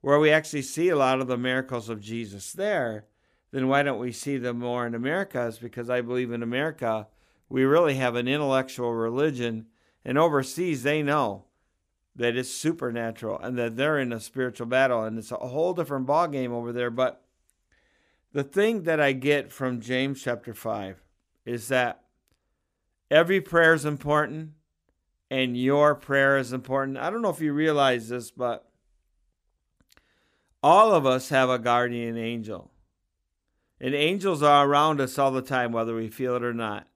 where we actually see a lot of the miracles of jesus there then why don't we see them more in america it's because i believe in america we really have an intellectual religion and overseas they know that it's supernatural and that they're in a spiritual battle and it's a whole different ballgame over there but the thing that i get from james chapter 5 is that Every prayer is important, and your prayer is important. I don't know if you realize this, but all of us have a guardian angel. And angels are around us all the time, whether we feel it or not.